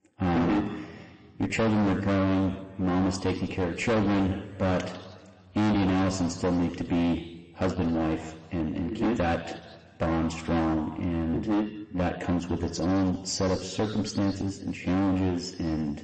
um mm-hmm. your children are growing, mom is taking care of children, but Andy and Allison still need to be husband wife and and mm-hmm. keep that bond strong and mm-hmm. that comes with its own set of circumstances and challenges and